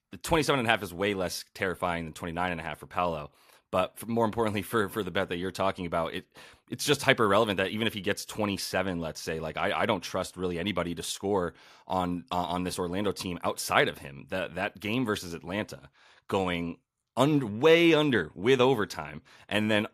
the twenty seven and a half is way less terrifying than twenty nine and a half for Paolo. But for, more importantly for, for the bet that you're talking about, it it's just hyper relevant that even if he gets twenty seven, let's say, like I, I don't trust really anybody to score on uh, on this Orlando team outside of him. That that game versus Atlanta, going under way under with overtime and then